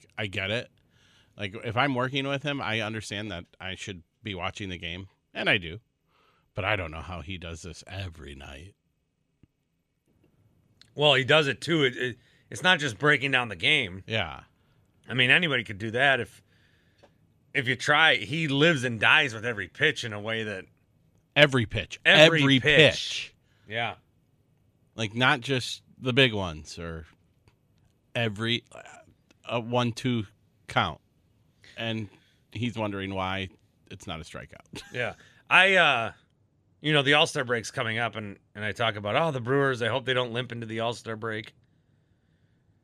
I get it. Like if I'm working with him, I understand that I should be watching the game, and I do. But I don't know how he does this every night. Well, he does it too. It, it, it's not just breaking down the game. Yeah, I mean anybody could do that if. If you try, he lives and dies with every pitch in a way that every pitch, every, every pitch. pitch, yeah, like not just the big ones or every uh, one two count, and he's wondering why it's not a strikeout. Yeah, I, uh, you know, the All Star break's coming up, and and I talk about oh the Brewers. I hope they don't limp into the All Star break.